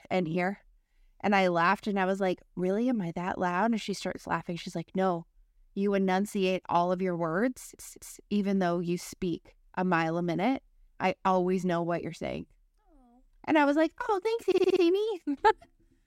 and hear. And I laughed and I was like, Really? Am I that loud? And she starts laughing. She's like, No, you enunciate all of your words, even though you speak a mile a minute. I always know what you're saying. Aww. And I was like, Oh, thanks, Amy